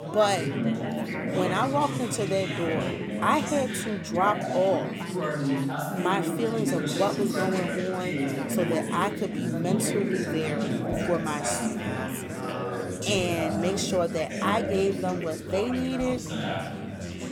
But when I walked into that door, I had to drop off my feelings of what was going on so that I could be mentally there for my students and make sure that I gave them what they needed